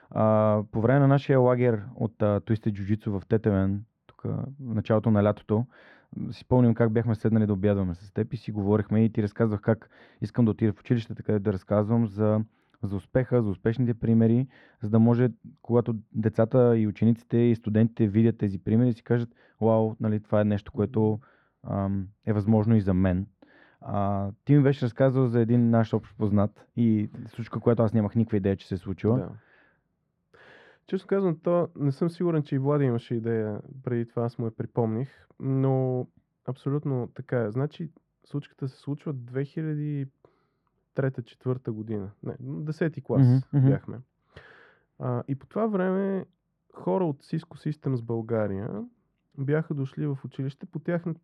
Да. А, по време на нашия лагер от Туисте Джуджицу в Тетевен, тук в началото на лятото. Си помним как бяхме седнали да обядваме с теб и си говорихме и ти разказвах как искам да отида в училище, така да разказвам за, за, успеха, за успешните примери, за да може, когато децата и учениците и студентите видят тези примери, си кажат, вау, нали, това е нещо, което ам, е възможно и за мен. А, ти ми беше разказал за един наш общ познат и случка, която аз нямах никаква идея, че се е случила, да. Честно казвам, то не съм сигурен, че и Влади имаше идея преди това, аз му я е припомних, но абсолютно така е. Значи, случката се случва 2003-2004 година. Не, десети клас mm-hmm. бяхме. А, и по това време хора от Cisco Systems България бяха дошли в училище по